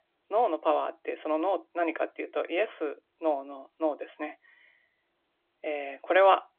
。脳のパワーってその脳何かっていうとイエス脳の脳ですね、えー。これは